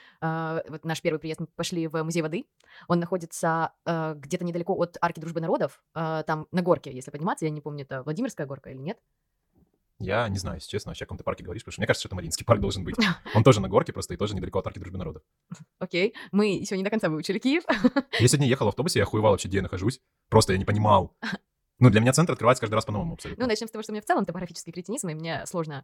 э- вот наш первый приезд, мы пошли в музей воды. Он находится где-то недалеко от арки дружбы народов, там на горке, если подниматься, я не помню, это Владимирская горка или нет. Я не знаю, если честно, вообще о каком-то парке говоришь, потому что мне кажется, что это Мариинский парк должен быть. Он тоже на горке, просто и тоже недалеко от арки дружбы народов. Окей, okay. мы еще не до конца выучили Киев. Я сегодня ехал в автобусе, я хуевал вообще, где я нахожусь. Просто я не понимал. Ну, для меня центр открывается каждый раз по-новому. абсолютно. Ну, начнем с того, что у меня в целом топографический кретинизм, и мне сложно